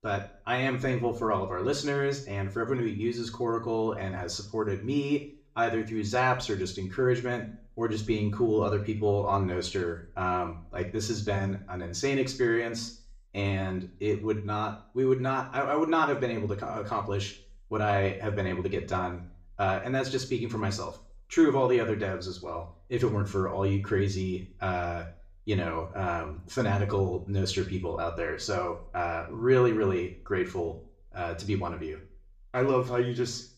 but I am thankful for all of our listeners and for everyone who uses Coracle and has supported me either through zaps or just encouragement. Or just being cool other people on Nostr. Um, like, this has been an insane experience, and it would not, we would not, I, I would not have been able to co- accomplish what I have been able to get done. Uh, and that's just speaking for myself, true of all the other devs as well, if it weren't for all you crazy, uh, you know, um, fanatical Nostr people out there. So, uh, really, really grateful uh, to be one of you. I love how you just